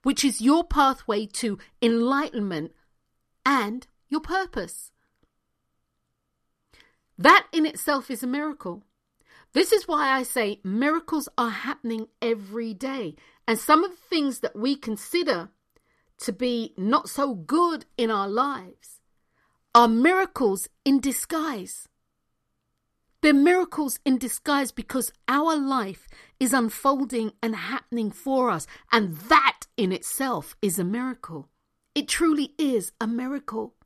which is your pathway to enlightenment and your purpose. That in itself is a miracle. This is why I say miracles are happening every day. And some of the things that we consider to be not so good in our lives are miracles in disguise. They're miracles in disguise because our life is unfolding and happening for us. And that in itself is a miracle. It truly is a miracle.